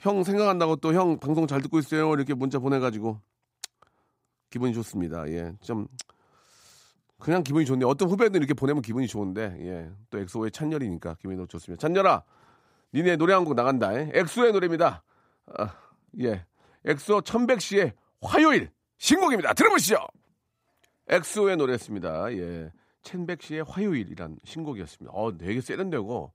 형 생각한다고 또형 방송 잘 듣고 있어요 이렇게 문자 보내가지고. 기분이 좋습니다. 예, 좀 그냥 기분이 좋네데 어떤 후배도 이렇게 보내면 기분이 좋은데, 예, 또 엑소의 찬열이니까 기분이 너무 좋습니다. 찬열아, 니네 노래 한곡 나간다. 엑소의 노래입니다. 아, 예, 엑소 천백시의 화요일 신곡입니다. 들어보시죠. 엑소의 노래였습니다. 예, 천백시의 화요일이란 신곡이었습니다. 어, 되게 세련되고